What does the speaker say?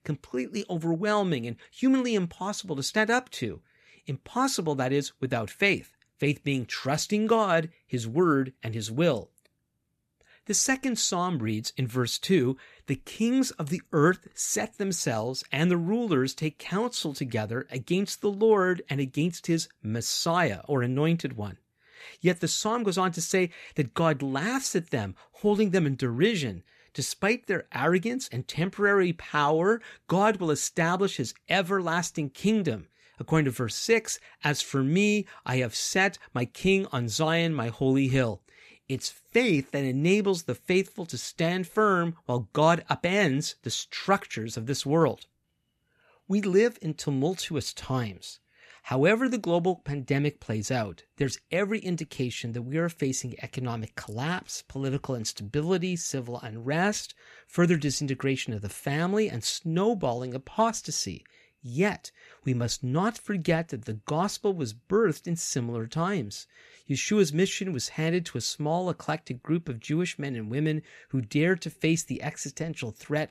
completely overwhelming and humanly impossible to stand up to. Impossible, that is, without faith. Faith being trusting God, His Word, and His will. The second Psalm reads in verse two, the kings of the earth set themselves and the rulers take counsel together against the Lord and against his Messiah or anointed one. Yet the Psalm goes on to say that God laughs at them, holding them in derision. Despite their arrogance and temporary power, God will establish his everlasting kingdom. According to verse 6, as for me, I have set my king on Zion, my holy hill. It's faith that enables the faithful to stand firm while God upends the structures of this world. We live in tumultuous times. However, the global pandemic plays out, there's every indication that we are facing economic collapse, political instability, civil unrest, further disintegration of the family, and snowballing apostasy. Yet, we must not forget that the gospel was birthed in similar times. Yeshua's mission was handed to a small, eclectic group of Jewish men and women who dared to face the existential threat